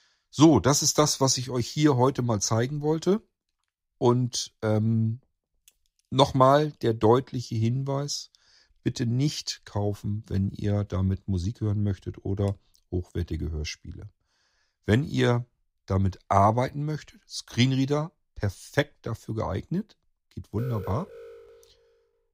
So, das ist das, was ich euch hier heute mal zeigen wollte. Und ähm, nochmal der deutliche Hinweis, bitte nicht kaufen, wenn ihr damit Musik hören möchtet oder hochwertige Hörspiele. Wenn ihr damit arbeiten möchtet, Screenreader, perfekt dafür geeignet, geht wunderbar.